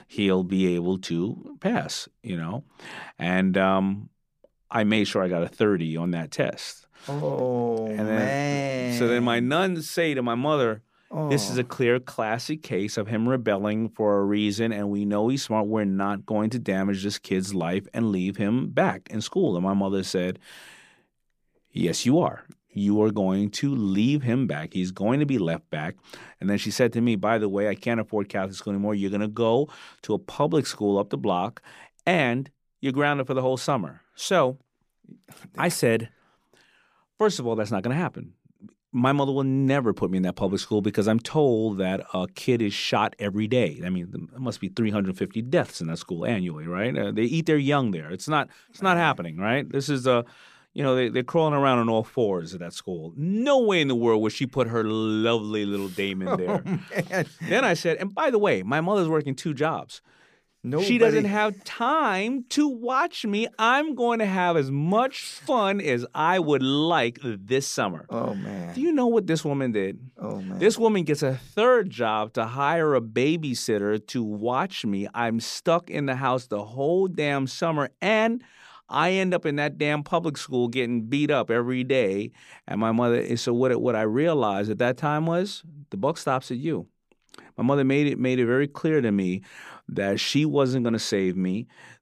he'll be able to pass, you know. And um, I made sure I got a 30 on that test. Oh, then, man. So then my nuns say to my mother, this is a clear, classic case of him rebelling for a reason, and we know he's smart. We're not going to damage this kid's life and leave him back in school. And my mother said, Yes, you are. You are going to leave him back. He's going to be left back. And then she said to me, By the way, I can't afford Catholic school anymore. You're going to go to a public school up the block, and you're grounded for the whole summer. So I said, First of all, that's not going to happen. My mother will never put me in that public school because I'm told that a kid is shot every day. I mean, there must be 350 deaths in that school annually, right? Uh, they eat their young there. It's not, it's not happening, right? This is a, you know, they, they're crawling around on all fours at that school. No way in the world would she put her lovely little dame in there. Oh, then I said, and by the way, my mother's working two jobs. Nobody. She doesn't have time to watch me. I'm going to have as much fun as I would like this summer. Oh man! Do you know what this woman did? Oh man! This woman gets a third job to hire a babysitter to watch me. I'm stuck in the house the whole damn summer, and I end up in that damn public school getting beat up every day. And my mother. And so what? What I realized at that time was the buck stops at you my mother made it, made it very clear to me that she wasn't going to save me